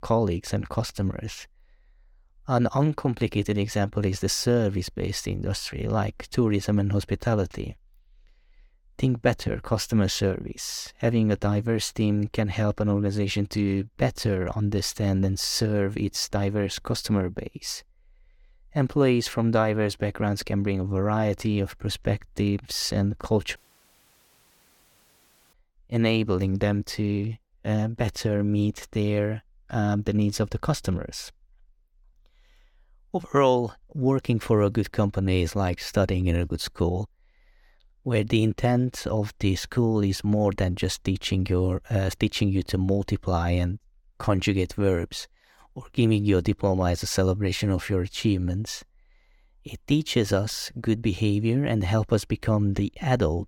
colleagues and customers. An uncomplicated example is the service based industry, like tourism and hospitality. Think better customer service. Having a diverse team can help an organization to better understand and serve its diverse customer base. Employees from diverse backgrounds can bring a variety of perspectives and cultural enabling them to uh, better meet their, uh, the needs of the customers. Overall, working for a good company is like studying in a good school, where the intent of the school is more than just teaching your uh, teaching you to multiply and conjugate verbs. Or giving your diploma as a celebration of your achievements, it teaches us good behavior and help us become the